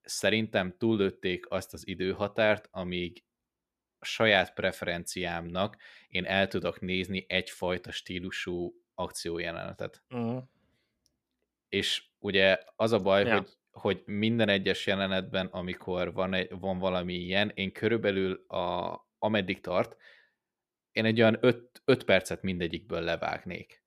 szerintem túllőtték azt az időhatárt, amíg a saját preferenciámnak én el tudok nézni egyfajta stílusú akció jelenetet. Uh-huh. És ugye az a baj, ja. hogy, hogy minden egyes jelenetben, amikor van, egy, van valami ilyen, én körülbelül a, ameddig tart, én egy olyan 5 percet mindegyikből levágnék.